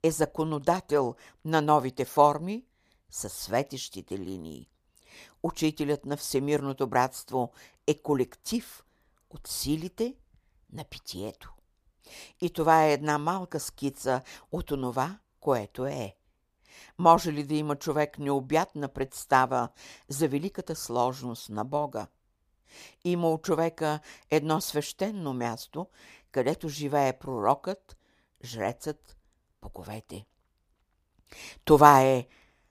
е законодател на новите форми със светищите линии. Учителят на всемирното братство е колектив от силите на питието. И това е една малка скица от онова, което е. Може ли да има човек необятна представа за великата сложност на Бога? Има у човека едно свещено място, където живее пророкът, жрецът, боговете. Това е